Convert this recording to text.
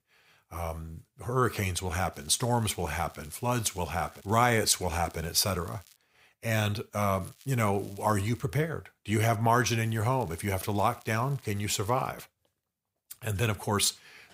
um, hurricanes will happen storms will happen floods will happen riots will happen etc and um, you know are you prepared do you have margin in your home if you have to lock down can you survive and then of course